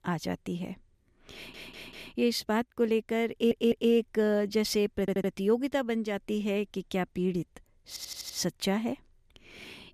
आ जाती है ये इस बात को लेकर एक जैसे प्रतियोगिता बन जाती है कि क्या पीड़ित सच्चा है